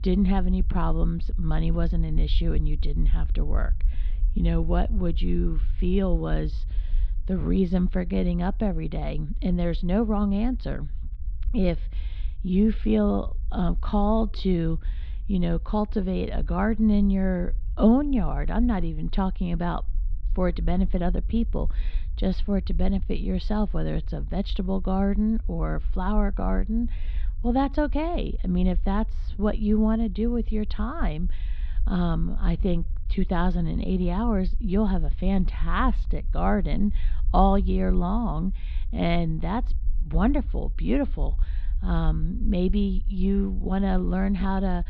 didn't have any problems money wasn't an issue and you didn't have to work you know what would you feel was the reason for getting up every day and there's no wrong answer if you feel uh, called to you know cultivate a garden in your own yard. I'm not even talking about for it to benefit other people, just for it to benefit yourself, whether it's a vegetable garden or flower garden. Well, that's okay. I mean, if that's what you want to do with your time, um, I think 2080 hours, you'll have a fantastic garden all year long. And that's wonderful, beautiful. Um, maybe you want to learn how to